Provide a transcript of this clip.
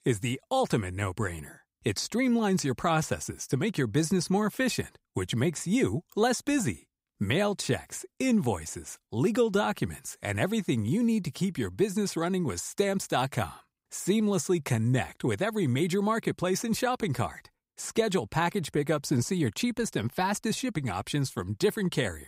is the ultimate no brainer. It streamlines your processes to make your business more efficient, which makes you less busy. Mail checks, invoices, legal documents, and everything you need to keep your business running with Stamps.com seamlessly connect with every major marketplace and shopping cart. Schedule package pickups and see your cheapest and fastest shipping options from different